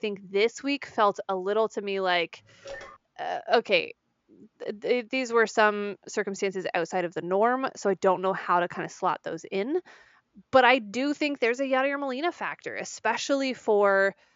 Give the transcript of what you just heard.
this week felt a little to me like, uh, okay, th- these were some circumstances outside of the norm. So I don't know how to kind of slot those in, but I do think there's a Yadier Molina factor, especially for